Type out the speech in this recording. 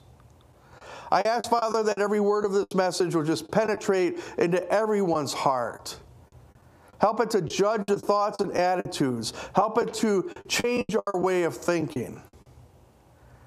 I ask, Father, that every word of this message will just penetrate into everyone's heart. Help it to judge the thoughts and attitudes, help it to change our way of thinking.